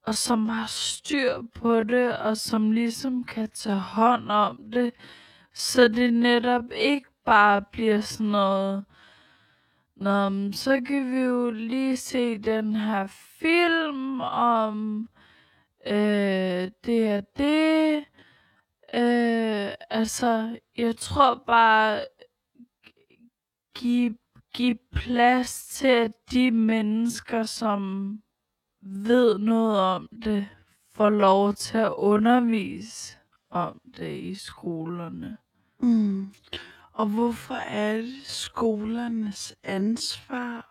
og som har styr på det, og som ligesom kan tage hånd om det, så det netop ikke bare bliver sådan noget. Nå, men så kan vi jo lige se den her film om øh, det og det. Øh, altså jeg tror bare, give give giv plads til, at de mennesker, som ved noget om det, får lov til at undervise om det i skolerne. Mm. Og hvorfor er det skolernes ansvar